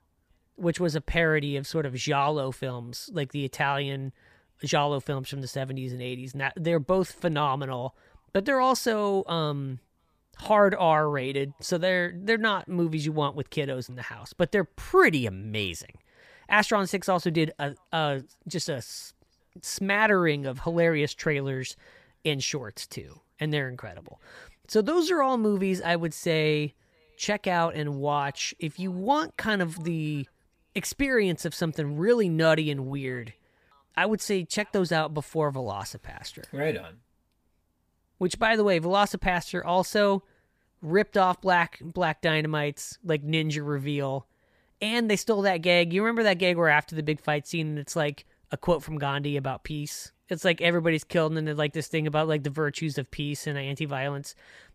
which was a parody of sort of giallo films, like the Italian giallo films from the 70s and 80s. And that, they're both phenomenal, but they're also um, hard R-rated, so they're they're not movies you want with kiddos in the house. But they're pretty amazing. Astron Six also did a, a just a smattering of hilarious trailers and shorts too, and they're incredible. So those are all movies I would say check out and watch if you want kind of the experience of something really nutty and weird. I would say check those out before Velocipastor. Right on. Which by the way, Velocipastor also ripped off Black Black Dynamite's like Ninja Reveal. And they stole that gag. You remember that gag where after the big fight scene it's like a quote from Gandhi about peace. It's like everybody's killed and they like this thing about like the virtues of peace and anti-violence